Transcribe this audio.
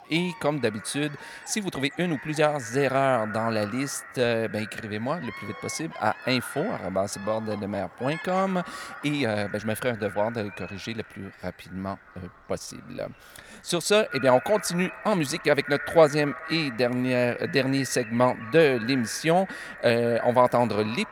Et comme d'habitude, si vous trouvez une ou plusieurs erreurs, dans la liste, ben, écrivez-moi le plus vite possible à info.com et euh, ben, je me ferai un devoir de le corriger le plus rapidement euh, possible. Sur ce, eh bien, on continue en musique avec notre troisième et dernière, euh, dernier segment de l'émission. Euh, on va entendre les